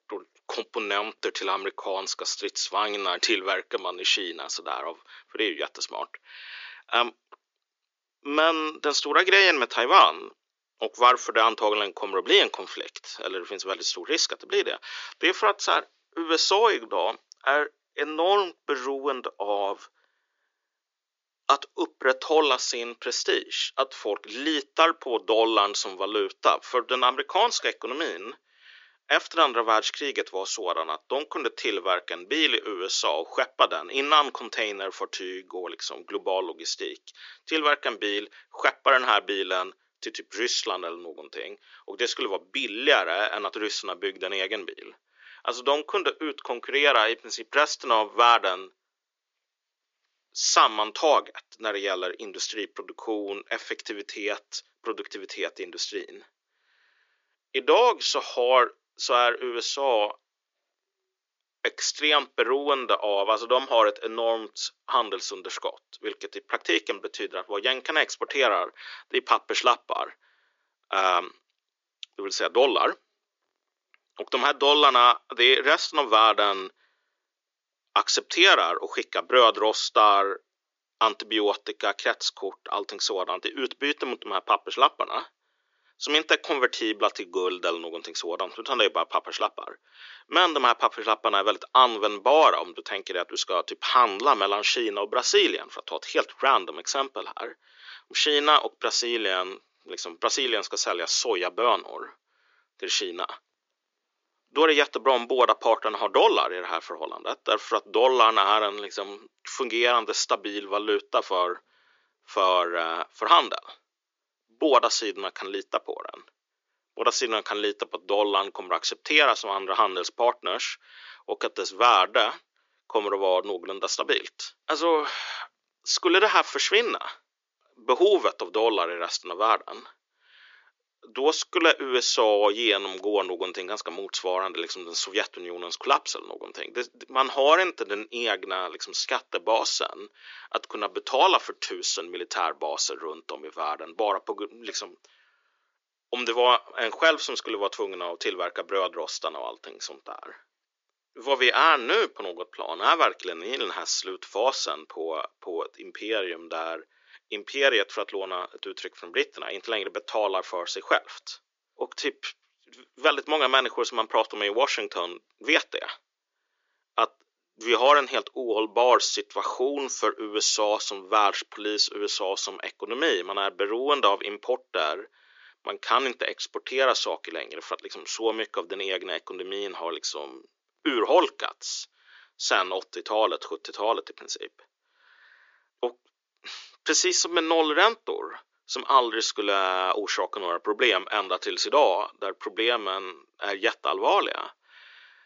um, och komponenter till amerikanska stridsvagnar tillverkar man i Kina så där. För det är ju jättesmart. Um, men den stora grejen med Taiwan och varför det antagligen kommer att bli en konflikt, eller det finns väldigt stor risk att det blir det, det är för att så här, USA idag är enormt beroende av att upprätthålla sin prestige. Att folk litar på dollarn som valuta. För den amerikanska ekonomin efter det andra världskriget var sådan att de kunde tillverka en bil i USA och skeppa den innan containerfartyg och liksom global logistik tillverka en bil, skeppa den här bilen till typ Ryssland eller någonting. Och det skulle vara billigare än att ryssarna byggde en egen bil. Alltså de kunde utkonkurrera i princip resten av världen. Sammantaget när det gäller industriproduktion, effektivitet, produktivitet i industrin. Idag så har så är USA extremt beroende av... alltså De har ett enormt handelsunderskott, vilket i praktiken betyder att vad jänkarna exporterar det är papperslappar, um, det vill säga dollar. Och de här dollarna, det är resten av världen accepterar att skicka brödrostar, antibiotika, kretskort, allting sådant i utbyte mot de här papperslapparna som inte är konvertibla till guld eller någonting sådant, utan det är bara papperslappar. Men de här papperslapparna är väldigt användbara om du tänker dig att du ska typ handla mellan Kina och Brasilien, för att ta ett helt random exempel här. Om Kina och Brasilien... Liksom, Brasilien ska sälja sojabönor till Kina. Då är det jättebra om båda parterna har dollar i det här förhållandet, därför att dollarn är en liksom fungerande stabil valuta för, för, för handel. Båda sidorna kan lita på den. Båda sidorna kan lita på att dollarn kommer att accepteras av andra handelspartners och att dess värde kommer att vara någorlunda stabilt. Alltså, skulle det här försvinna, behovet av dollar i resten av världen? då skulle USA genomgå någonting ganska motsvarande liksom den Sovjetunionens kollaps. eller någonting. Man har inte den egna liksom, skattebasen att kunna betala för tusen militärbaser runt om i världen bara på liksom, Om det var en själv som skulle vara tvungen att tillverka brödrostarna och allting sånt där. Vad vi är nu på något plan är verkligen i den här slutfasen på, på ett imperium där imperiet, för att låna ett uttryck från britterna, inte längre betalar för sig självt. Och typ väldigt många människor som man pratar med i Washington vet det. Att vi har en helt ohållbar situation för USA som världspolis, USA som ekonomi. Man är beroende av importer Man kan inte exportera saker längre för att liksom så mycket av den egna ekonomin har liksom urholkats sedan 80-talet, 70-talet i princip. och Precis som med nollräntor, som aldrig skulle orsaka några problem ända tills idag, där problemen är jätteallvarliga,